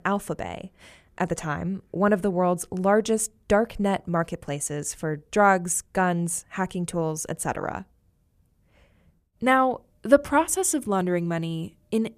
Alphabay, at the time, one of the world's largest darknet marketplaces for drugs, guns, hacking tools, etc. Now, the process of laundering money in